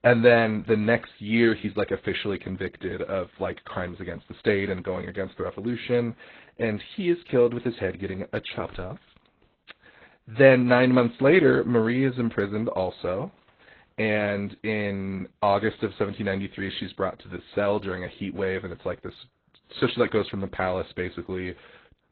And then the next year, he's like officially convicted of like crimes against the state and going against the revolution, and he is killed with his head getting a chopped off then nine months later marie is imprisoned also and in august of 1793 she's brought to this cell during a heat wave and it's like this so she like goes from the palace basically